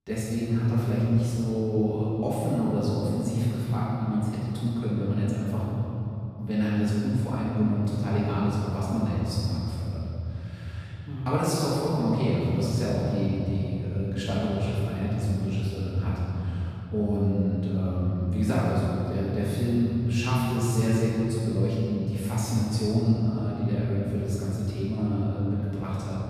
deswegen hat er vielleicht nicht so offen oder so offensiv gefragt, wie man es hätte tun können, wenn man jetzt einfach, wenn einem das unvoreingenommen total egal ist, was man da jetzt zutage fördert. Mhm. Aber das ist auch vollkommen okay. Also, das ist ja auch die, die gestalterische Freiheit, die so ein Regisseur dann hat. Und ähm, wie gesagt, also der der Film schafft es sehr sehr gut zu beleuchten die Faszination, äh, die der Aaron für das ganze Thema äh, mitgebracht hat,